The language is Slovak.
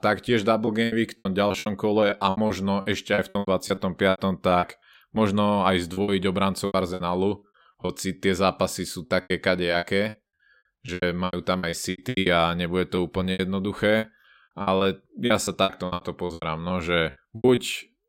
taktiež double game week v tom ďalšom kole a možno ešte aj v tom 25. tak možno aj zdvojiť obrancov Arsenalu, hoci tie zápasy sú také kadejaké, že majú tam aj City a nebude to úplne jednoduché, ale ja sa takto na to pozerám, no, že buď